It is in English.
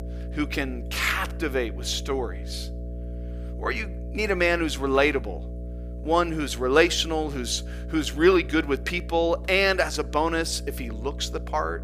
who can captivate with stories, or you need a man who's relatable one who's relational who's who's really good with people and as a bonus if he looks the part